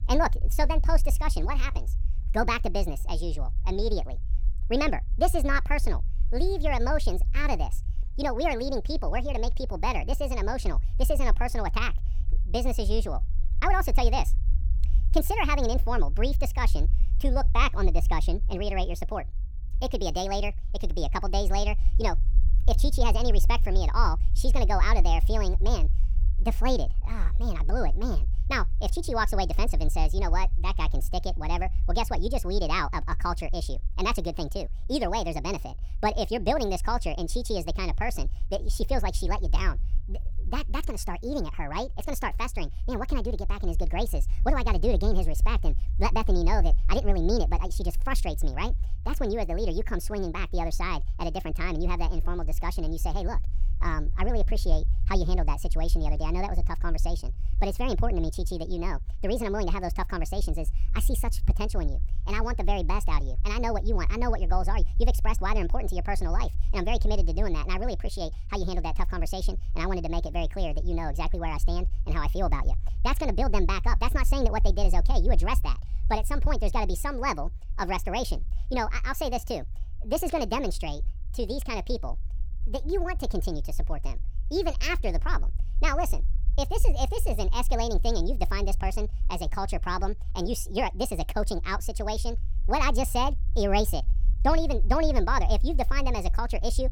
And look, so then post discussion, what happens? Go back to business as usual, immediately. Remember, this is not personal. Leave your emotions out of this. You know, we are leading people, we're here to make people better. This isn't emotional, this isn't a personal attack. Business as usual. I would also tell you this consider having an informal, brief discussion to look back on the discussion and reiterate your support. It could be a day later. It could be a couple days later. You know, if Chi-Chi has any respect for me at all, she's gonna go out of there feeling, man, deflated. Ah, oh, man, I blew it, man. Now, if Chi-Chi walks away defensive and says, you know what, that guy can stick it, whatever. Well, guess what? You just weeded out a culture issue and that's a good thing too either way there's a benefit but if you're building this culture and chi chi is the kind of person that she feels like she let you down that that's going to start eating at her right it's going to start festering man what can i do to get back in his good graces what do i got to do to gain his respect and let bethany know that i didn't really mean it but I, she just frustrates me right that's when you, as the leader, you come swinging back the other side at a different time and you have that informal discussion and you say, Hey, look, um, I really appreciate how you handled that situation the other day. I know that was a tough conversation, but it's very important to me, Chi Chi, that you know the reason I'm willing to have those tough conversations is I see such potential in you. And I want the very best out of you. And I know what you want. I know what your goals are. You've expressed why they're important to your personal life. And I'm very committed to doing that. And I really appreciate how you handled that tough conversation. And I wanted to make it very clear that you know exactly where I stand and how I feel about you. That's going to build them back up. That's not saying that what they did is okay. You address that. But at some point, there's got to be some level of restoration. You know, I'll say this too this is going to demonstrate to these kind of people that you want to continue to support them even after the problem now listen if this is if this is an escalating thing and you've defined this person as a culture problem and you you're this is a coaching out situation what i just said erase it don't even, don't even bother. If you've defined them as a culture issue,